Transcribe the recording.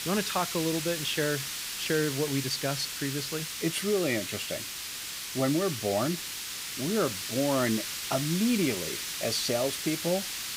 You want to talk a little bit and share share what we discussed previously? It's really interesting. When we're born, we are born immediately as salespeople,